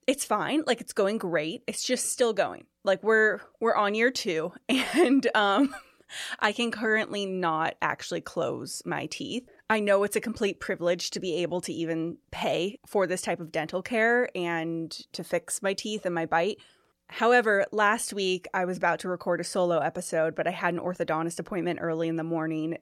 it's fine, like it's going great. It's just still going, like we're we're on year two, and um, I can currently not actually close my teeth. I know it's a complete privilege to be able to even pay for this type of dental care and to fix my teeth and my bite. However, last week I was about to record a solo episode, but I had an orthodontist appointment early in the morning.